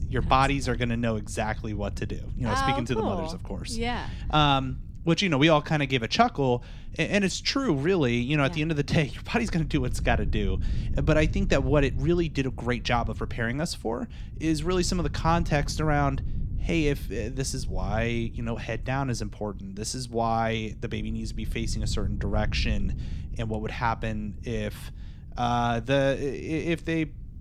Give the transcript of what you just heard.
Absolutely. bodies are going to know exactly what to do you know oh, speaking to cool. the mothers of course yeah um which you know we all kind of gave a chuckle and it's true really you know yeah. at the end of the day your body's going to do what it's got to do but i think that what it really did a great job of preparing us for is really some of the context around hey if this is why you know head down is important this is why the baby needs to be facing a certain direction and what would happen if uh, the if they